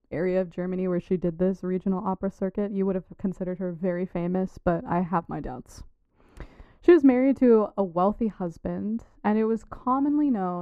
area of Germany where she did this regional opera circuit, you would have considered her very famous. But I have my doubts. She was married to a wealthy husband, and it was commonly